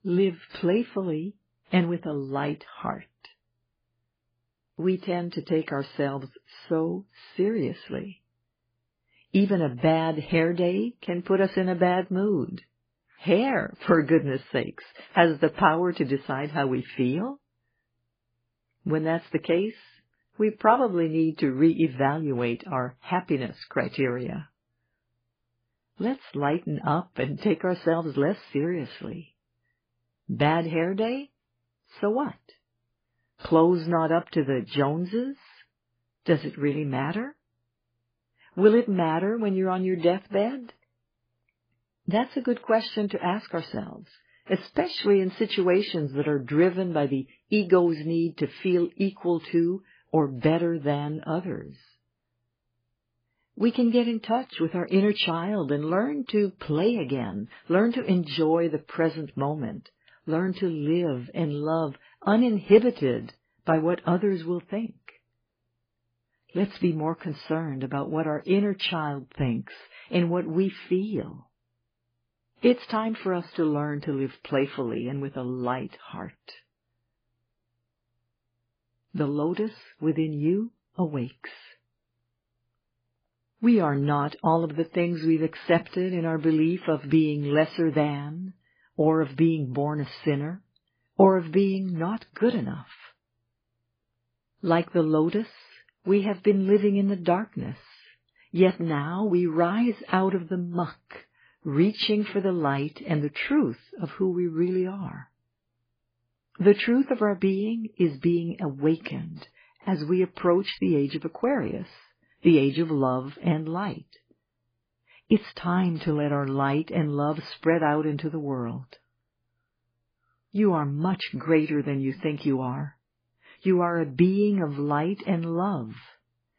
Live playfully and with a light heart. We tend to take ourselves so seriously. Even a bad hair day can put us in a bad mood. Hair, for goodness sakes, has the power to decide how we feel. When that's the case, we probably need to reevaluate our happiness criteria. Let's lighten up and take ourselves less seriously. Bad hair day? So what? Clothes not up to the Joneses? Does it really matter? Will it matter when you're on your deathbed? That's a good question to ask ourselves, especially in situations that are driven by the ego's need to feel equal to. Or better than others. We can get in touch with our inner child and learn to play again, learn to enjoy the present moment, learn to live and love uninhibited by what others will think. Let's be more concerned about what our inner child thinks and what we feel. It's time for us to learn to live playfully and with a light heart. The lotus within you awakes. We are not all of the things we've accepted in our belief of being lesser than, or of being born a sinner, or of being not good enough. Like the lotus, we have been living in the darkness, yet now we rise out of the muck, reaching for the light and the truth of who we really are. The truth of our being is being awakened as we approach the age of Aquarius the age of love and light it's time to let our light and love spread out into the world you are much greater than you think you are you are a being of light and love